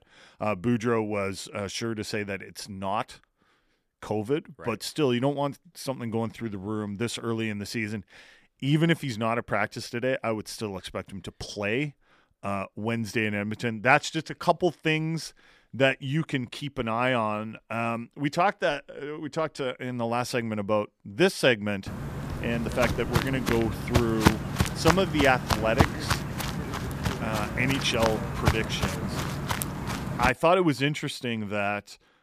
Uh, Boudreaux was uh, sure to say that it's not. Covid, right. but still, you don't want something going through the room this early in the season. Even if he's not a practice today, I would still expect him to play uh, Wednesday in Edmonton. That's just a couple things that you can keep an eye on. Um, we talked that uh, we talked to in the last segment about this segment and the fact that we're going to go through some of the athletics uh, NHL predictions. Mm-hmm. I thought it was interesting that.